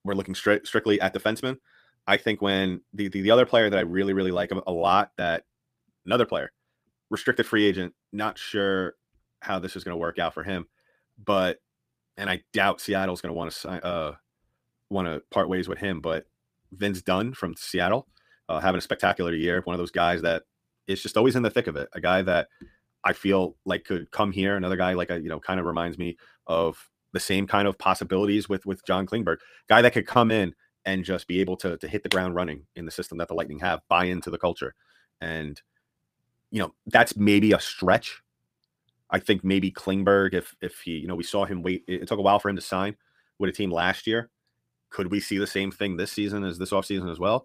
we're looking stri- strictly at defensemen. I think when the, the the other player that I really really like a lot that another player restricted free agent, not sure how this is going to work out for him. But and i doubt seattle's going to want to uh, want to part ways with him but vince dunn from seattle uh, having a spectacular year one of those guys that is just always in the thick of it a guy that i feel like could come here another guy like I, you know kind of reminds me of the same kind of possibilities with with john klingberg guy that could come in and just be able to to hit the ground running in the system that the Lightning have. Buy into the culture, and you know that's maybe a stretch. I think maybe Klingberg, if if he, you know, we saw him wait. It, it took a while for him to sign with a team last year. Could we see the same thing this season as this offseason as well?